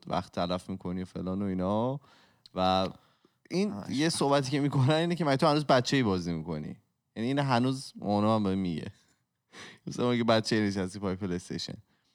وقت تلف میکنی و فلان و اینا و این یه صحبتی که میکنن اینه که تو هنوز بچه بازی میکنی یعنی این هنوز اونا میگه گفتم اگه بعد چه نیستی هستی پای پلیستیشن